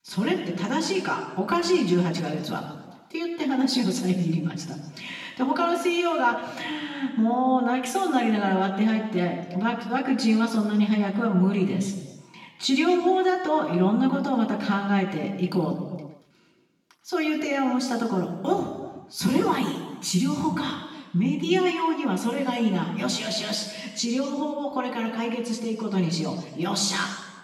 それって正しいかおかしい18ヶ月は」って言って話を遮りましたで他の CEO が「もう泣きそうになりながら割って入ってワクチンはそんなに早くは無理です」治療法だといろんなことをまた考えていこうそういう提案をしたところ「おそれはいい治療法かメディア用にはそれがいいなよしよしよし治療法をこれから解決していくことにしようよっしゃ